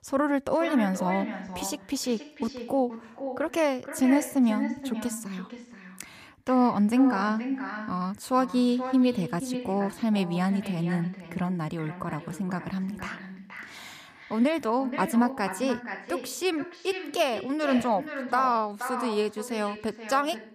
서로를 떠올리면서 피식피식 피식 웃고 그렇게 지냈으면 좋겠어요. 또 언젠가 어~ 추억이 힘이 돼 가지고 삶의 위안이 되는 그런 날이 올 거라고 생각을 합니다 오늘도 마지막까지 뚝심 있게 오늘은 좀 없다 없어도 이해해주세요